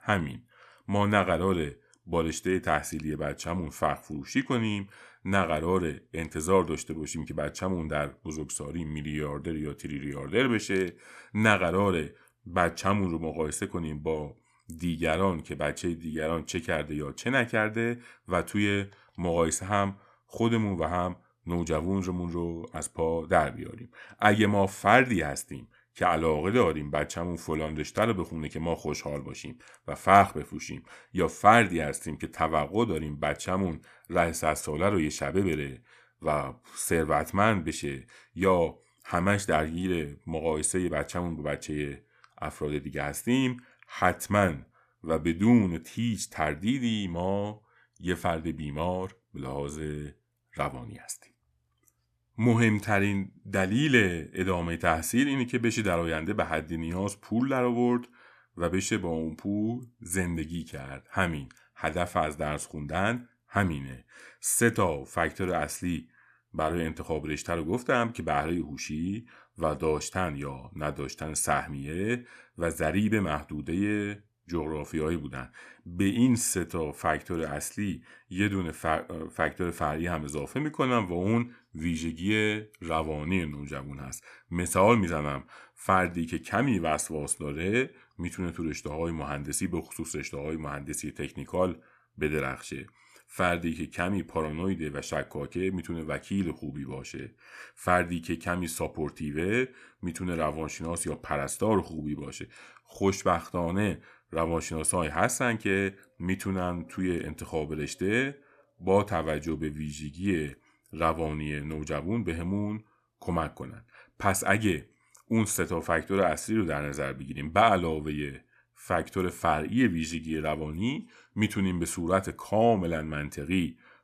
همین ما نه قرار بالشته تحصیلی بچه‌مون فرق فروشی کنیم نه انتظار داشته باشیم که بچه‌مون در بزرگسالی میلیاردر یا تریلیاردر بشه نه قرار بچه‌مون رو مقایسه کنیم با دیگران که بچه دیگران چه کرده یا چه نکرده و توی مقایسه هم خودمون و هم نوجوان رو رو از پا در بیاریم اگه ما فردی هستیم که علاقه داریم بچهمون فلان رشته رو بخونه که ما خوشحال باشیم و فخر بفروشیم یا فردی هستیم که توقع داریم بچهمون ره صد ساله رو یه شبه بره و ثروتمند بشه یا همش درگیر مقایسه بچهمون با بچه افراد دیگه هستیم حتما و بدون تیج تردیدی ما یه فرد بیمار به لحاظ روانی هستیم مهمترین دلیل ادامه تحصیل اینه که بشه در آینده به حدی نیاز پول درآورد و بشه با اون پول زندگی کرد همین هدف از درس خوندن همینه سه تا فکتور اصلی برای انتخاب رشته رو گفتم که بهره هوشی و داشتن یا نداشتن سهمیه و ضریب محدوده جغرافیایی بودن به این سه تا فاکتور اصلی یه دونه فاکتور فرعی هم اضافه میکنم و اون ویژگی روانی نوجوان هست مثال میزنم فردی که کمی وسواس داره میتونه تو رشته های مهندسی به خصوص رشتههای های مهندسی تکنیکال بدرخشه فردی که کمی پارانویده و شکاکه میتونه وکیل خوبی باشه فردی که کمی ساپورتیوه میتونه روانشناس یا پرستار خوبی باشه خوشبختانه روانشناس های هستن که میتونن توی انتخاب رشته با توجه به ویژگی روانی نوجوان به همون کمک کنن پس اگه اون ستا فکتور اصلی رو در نظر بگیریم به علاوه فکتور فرعی ویژگی روانی میتونیم به صورت کاملا منطقی